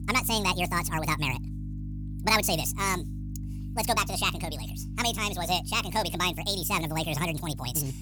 I'm not saying that your thoughts are without merit, but I would say this. Um, let's go back to the Shaq and Kobe Lakers. How many times was it Shaq and Kobe combined for 87 of the Lakers, 120 points?